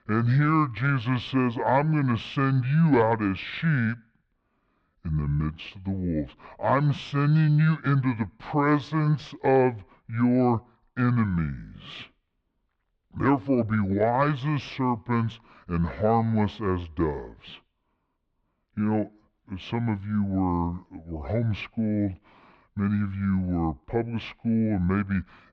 And here Jesus says, "I'm going to send you out as sheep in the midst of the wolves. I'm sending you into the presence of your enemies. Therefore be wise as serpents and harmless as doves." You know, some of you were were homeschooled, many of you were public school or maybe